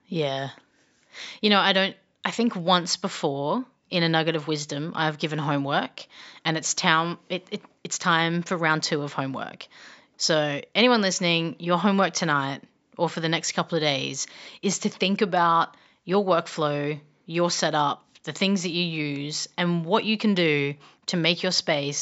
yeah you know i don't i think once before in a nugget of wisdom i've given homework and it's time it, it, it's time for round two of homework so anyone listening your homework tonight or for the next couple of days is to think about your workflow your setup the things that you use and what you can do to make your